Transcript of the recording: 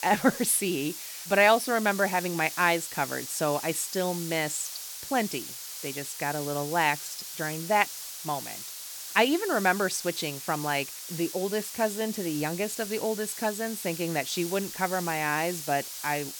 ever see. But I also remember having my eyes covered, so I still missed plenty. They just got a little laxed during that moment. I even remember switching from, like, the oldest cousin to the youngest of the oldest cousins, thinking that she wouldn't cover my eyes, but I